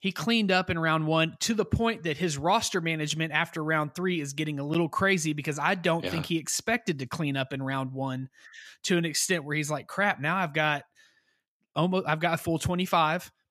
He cleaned up in round one to the point that his roster management after round three is getting a little crazy because I don't yeah. think he expected to clean up in round one to an extent where he's like, crap, now I've got almost I've got a full 25,